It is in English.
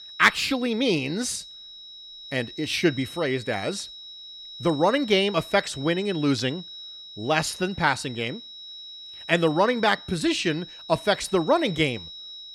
actually means, and it should be phrased as the running game affects winning and losing less than passing game, and the running back position affects the running game